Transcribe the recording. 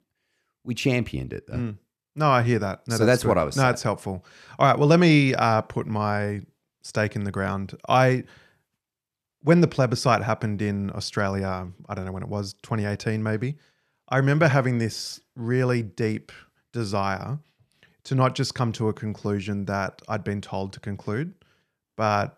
We championed it, though. Mm. No, I hear that. No, so that's, that's what I was saying. No, it's helpful. All right. Well, let me uh, put my stake in the ground. I. When the plebiscite happened in Australia, I don't know when it was, 2018 maybe. I remember having this really deep desire to not just come to a conclusion that I'd been told to conclude, but